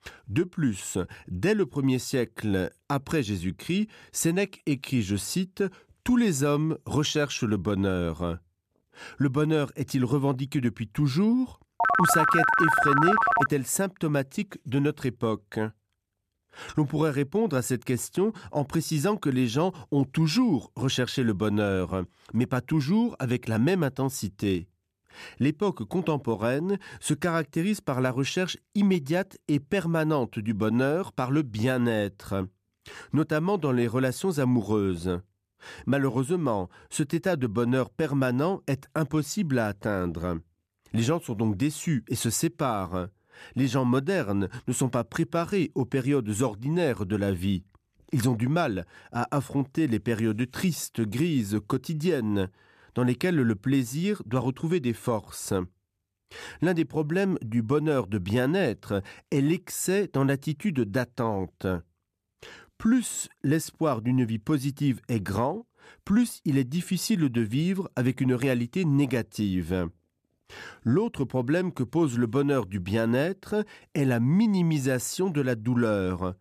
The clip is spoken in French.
De plus, dès le premier siècle après Jésus-Christ, Sénèque écrit, je cite, Tous les hommes recherchent le bonheur. Le bonheur est-il revendiqué depuis toujours, ou sa quête effrénée est-elle symptomatique de notre époque L'on pourrait répondre à cette question en précisant que les gens ont toujours recherché le bonheur, mais pas toujours avec la même intensité. L'époque contemporaine se caractérise par la recherche immédiate et permanente du bonheur par le bien-être, notamment dans les relations amoureuses. Malheureusement, cet état de bonheur permanent est impossible à atteindre. Les gens sont donc déçus et se séparent. Les gens modernes ne sont pas préparés aux périodes ordinaires de la vie. Ils ont du mal à affronter les périodes tristes, grises, quotidiennes, dans lesquelles le plaisir doit retrouver des forces. L'un des problèmes du bonheur de bien-être est l'excès dans l'attitude d'attente. Plus l'espoir d'une vie positive est grand, plus il est difficile de vivre avec une réalité négative. L'autre problème que pose le bonheur du bien-être est la minimisation de la douleur,